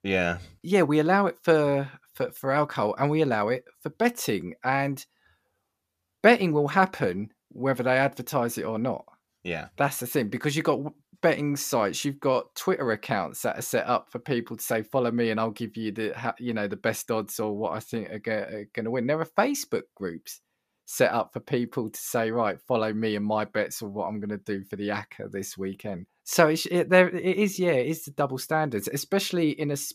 Yeah, yeah, we allow it for, for for alcohol, and we allow it for betting. And betting will happen whether they advertise it or not. Yeah, that's the thing because you've got betting sites, you've got Twitter accounts that are set up for people to say, "Follow me, and I'll give you the you know the best odds or what I think are going to win." There are Facebook groups set up for people to say, "Right, follow me and my bets or what I'm going to do for the acca this weekend." So it's, it there, it is yeah it is the double standards, especially in a